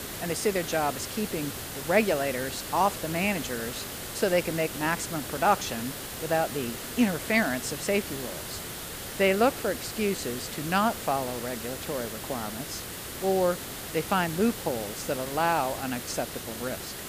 and they see their job as keeping the regulators off the managers so they can make maximum production without the interference of safety rules. They look for excuses to not follow regulatory requirements, or they find loopholes that allow unacceptable risk.